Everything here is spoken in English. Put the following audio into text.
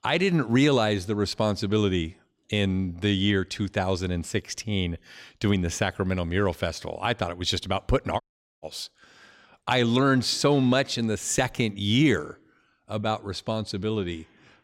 I didn't realize the responsibility in the year 2016, doing the Sacramento Mural Festival. I thought it was just about putting art walls. I learned so much in the second year about responsibility